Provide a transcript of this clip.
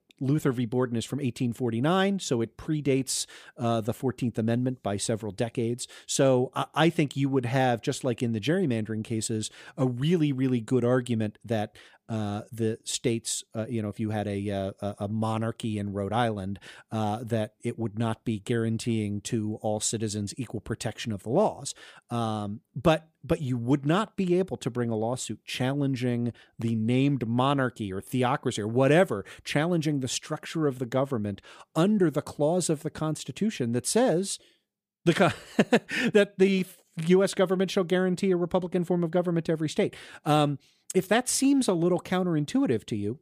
Luther v. Borden is from 1849, so it predates uh, the 14th Amendment by several decades. So I-, I think you would have, just like in the gerrymandering cases, a really, really good argument that. Uh, the states, uh, you know, if you had a a, a monarchy in Rhode Island, uh, that it would not be guaranteeing to all citizens equal protection of the laws. Um, but but you would not be able to bring a lawsuit challenging the named monarchy or theocracy or whatever, challenging the structure of the government under the clause of the Constitution that says the co- that the U.S. government shall guarantee a republican form of government to every state. Um, if that seems a little counterintuitive to you,